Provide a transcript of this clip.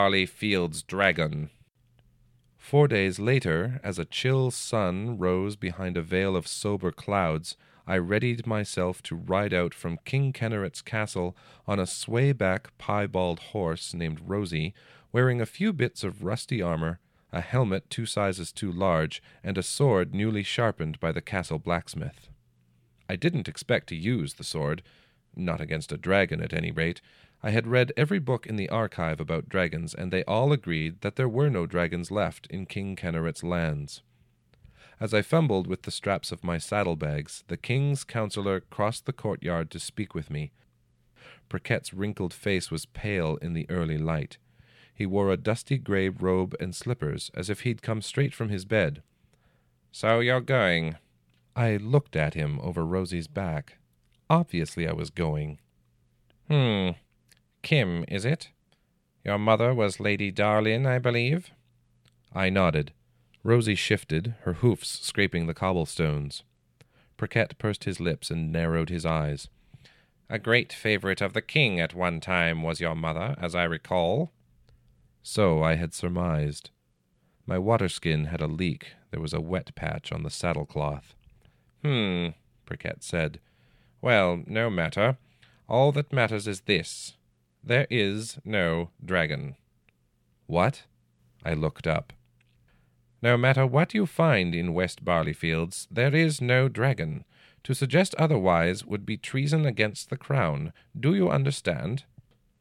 fields dragon. Four days later, as a chill sun rose behind a veil of sober clouds, I readied myself to ride out from King Kenneret's castle on a swayback piebald horse named Rosie wearing a few bits of rusty armor, a helmet two sizes too large, and a sword newly sharpened by the castle blacksmith. I didn't expect to use the sword, not against a dragon at any rate. I had read every book in the archive about dragons, and they all agreed that there were no dragons left in King Kenneret's lands. As I fumbled with the straps of my saddlebags, the king's counselor crossed the courtyard to speak with me. Brackett's wrinkled face was pale in the early light. He wore a dusty grey robe and slippers as if he'd come straight from his bed. So you're going. I looked at him over Rosie's back. Obviously I was going. Hmm Kim, is it? Your mother was Lady Darlin, I believe? I nodded. Rosie shifted, her hoofs scraping the cobblestones. Priquette pursed his lips and narrowed his eyes. A great favourite of the king at one time was your mother, as I recall. So I had surmised, my water skin had a leak. There was a wet patch on the saddle cloth. Hm. Prickett said, "Well, no matter. All that matters is this: there is no dragon." What? I looked up. No matter what you find in West Barleyfields, there is no dragon. To suggest otherwise would be treason against the crown. Do you understand?